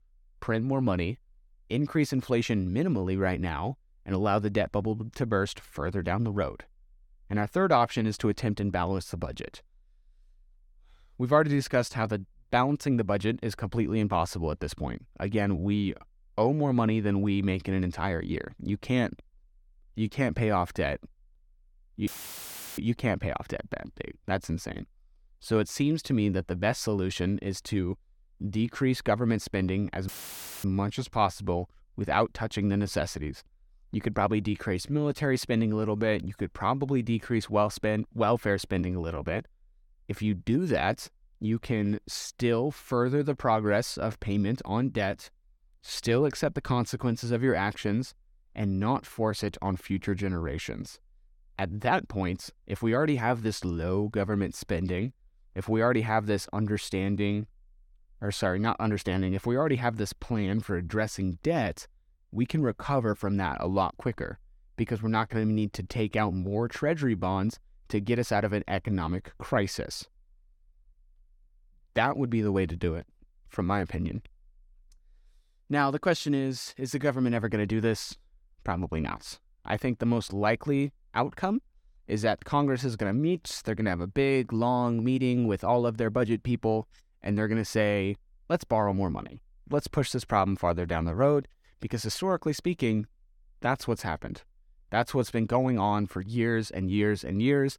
print more money increase inflation minimally right now and allow the debt bubble to burst further down the road and our third option is to attempt and balance the budget we've already discussed how the balancing the budget is completely impossible at this point. Again, we owe more money than we make in an entire year. You can't, you can't pay off debt. You, you can't pay off debt that That's insane. So it seems to me that the best solution is to decrease government spending as much as possible without touching the necessities. You could probably decrease military spending a little bit. You could probably decrease welfare spending a little bit. If you do that, you can still further the progress of payment on debt, still accept the consequences of your actions, and not force it on future generations. At that point, if we already have this low government spending, if we already have this understanding, or sorry, not understanding, if we already have this plan for addressing debt, we can recover from that a lot quicker because we're not going to need to take out more Treasury bonds to get us out of an economic crisis. That would be the way to do it, from my opinion. Now, the question is is the government ever going to do this? Probably not. I think the most likely outcome is that Congress is going to meet. They're going to have a big, long meeting with all of their budget people, and they're going to say, let's borrow more money. Let's push this problem farther down the road. Because historically speaking, that's what's happened. That's what's been going on for years and years and years.